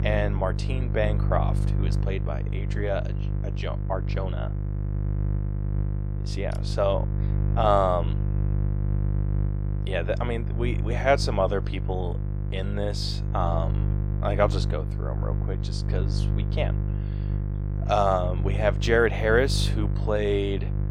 and Martine Bancroft, who is played by Adria Aj- Aj- Arjona. So, yeah. So, um. Yeah, I mean, we, we had some other people in this. Um, like, I'll just go through them real quick, just because we can. Um, we have Jared Harris, who played